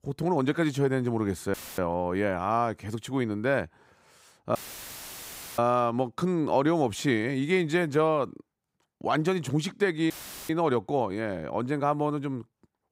호통을 언제까지 쳐야 되는지 모르겠어요. 예, 아, 계속 치고 있는데. 아, 뭐큰 어려움 없이. 이게 이제 저 완전히 종식되기는 어렵고. 예, 언젠가 한번은 좀